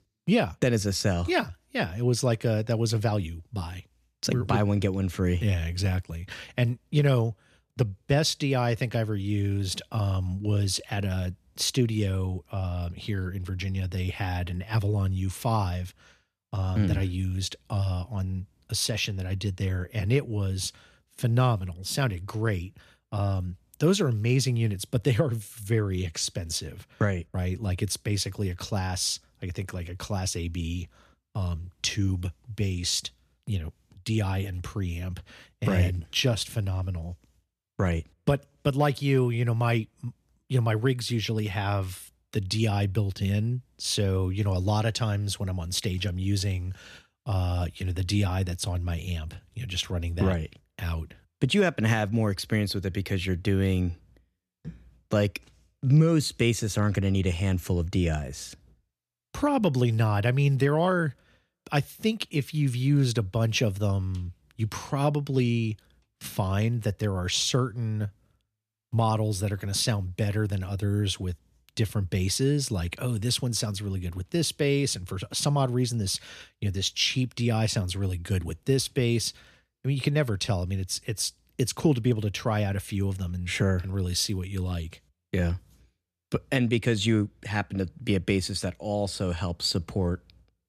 yeah that is a sell yeah yeah it was like a that was a value buy it's like We're, buy one get one free. Yeah, exactly. And you know, the best DI I think I ever used um, was at a studio um, here in Virginia. They had an Avalon U five um, mm. that I used uh, on a session that I did there, and it was phenomenal. It sounded great. Um, those are amazing units, but they are very expensive. Right. Right. Like it's basically a class. I think like a class A B um, tube based. You know. DI and preamp and right. just phenomenal. Right. But but like you, you know, my you know, my rigs usually have the DI built in. So, you know, a lot of times when I'm on stage, I'm using uh, you know, the DI that's on my amp, you know, just running that right. out. But you happen to have more experience with it because you're doing like most spaces aren't going to need a handful of DIs. Probably not. I mean, there are i think if you've used a bunch of them you probably find that there are certain models that are going to sound better than others with different bases like oh this one sounds really good with this base and for some odd reason this you know this cheap di sounds really good with this base i mean you can never tell i mean it's it's it's cool to be able to try out a few of them and sure and really see what you like yeah but, and because you happen to be a basis that also helps support